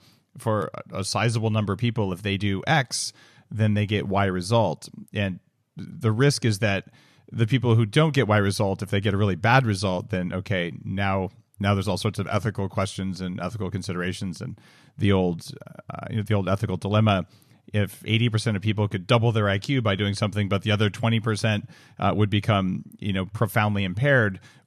for a sizable number of people if they do x then they get y result and the risk is that the people who don't get y result if they get a really bad result then okay now now there's all sorts of ethical questions and ethical considerations and the old, uh, you know, the old ethical dilemma: If eighty percent of people could double their IQ by doing something, but the other twenty percent uh, would become, you know, profoundly impaired,